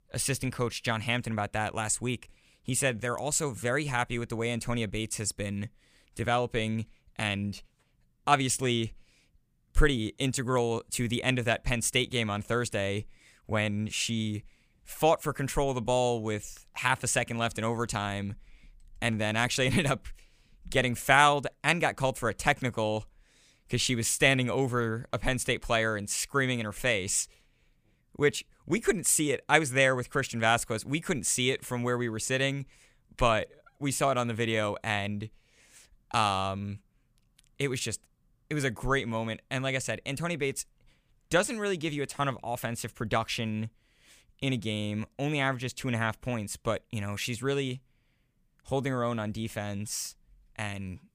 assistant coach John Hampton about that last week. He said they're also very happy with the way Antonia Bates has been developing, and obviously, pretty integral to the end of that Penn State game on Thursday when she fought for control of the ball with half a second left in overtime. And then actually ended up getting fouled and got called for a technical because she was standing over a Penn State player and screaming in her face. Which we couldn't see it. I was there with Christian Vasquez. We couldn't see it from where we were sitting, but we saw it on the video and um it was just it was a great moment. And like I said, Antonia Bates doesn't really give you a ton of offensive production in a game, only averages two and a half points, but you know, she's really Holding her own on defense, and